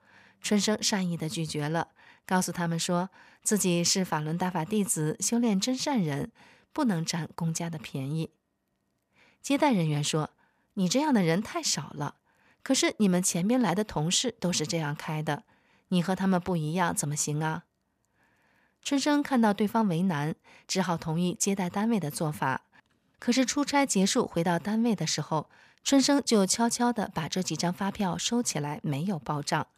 ，春生善意的拒绝了。告诉他们说自己是法轮大法弟子，修炼真善人，不能占公家的便宜。接待人员说：“你这样的人太少了，可是你们前面来的同事都是这样开的，你和他们不一样，怎么行啊？”春生看到对方为难，只好同意接待单位的做法。可是出差结束回到单位的时候，春生就悄悄地把这几张发票收起来，没有报账